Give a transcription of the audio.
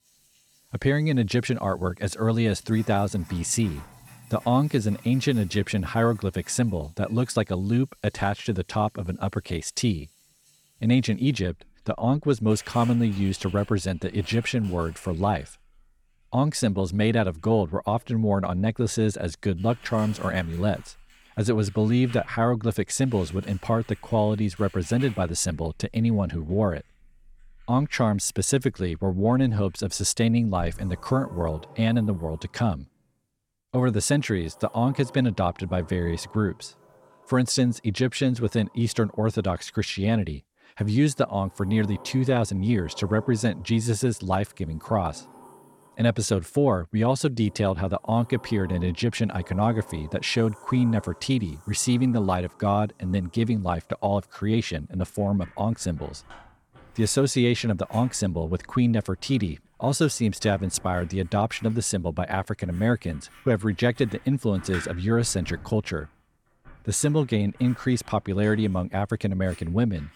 Appearing in Egyptian artwork as early as 3000 BC, the Ankh is an ancient Egyptian hieroglyphic symbol that looks like a loop attached to the top of an uppercase T. In ancient Egypt, the Ankh was most commonly used to represent the Egyptian word for life. Ankh symbols made out of gold were often worn on necklaces as good luck charms or amulets, as it was believed that hieroglyphic symbols would impart the qualities represented by the symbol to anyone who wore it. Ankh charms specifically were worn in hopes of sustaining life in the current world and in the world to come. Over the centuries, the Ankh has been adopted by various groups. For instance, Egyptians within Eastern Orthodox Christianity have used the Ankh for nearly 2,000 years to represent Jesus' life giving cross. In Episode 4, we also detailed how the Ankh appeared in Egyptian iconography that showed Queen Nefertiti receiving the light of God and then giving life to all of creation in the form of Ankh symbols. The association of the Ankh symbol with Queen Nefertiti also seems to have inspired the adoption of the symbol by African Americans who have rejected the influences of Eurocentric culture. The symbol gained increased popularity among African American women